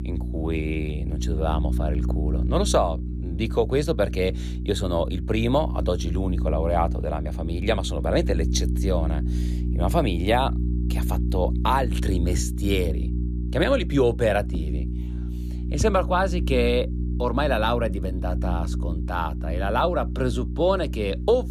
in cui non ci dovevamo fare il culo. Non lo so, dico questo perché io sono il primo, ad oggi l'unico laureato della mia famiglia, ma sono veramente l'eccezione in una famiglia che ha fatto altri mestieri, chiamiamoli più operativi. E sembra quasi che. Ormai la laurea è diventata scontata e la laurea presuppone che o